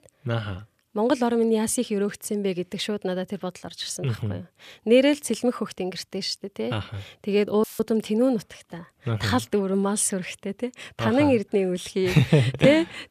Аа. Монгол ором минь яасыг өрөвцсөн бэ гэдэг шууд надад тэр бодол орж ирсэн wахгүй юу. Нэрэл цэлмэх хөхт өнгөртэй штэ тэ, тэ? Тэгээд уудам тинүүн утагта халт өвөрмөс сөрхтэй тэ. Таны эрдний өлгий тэ.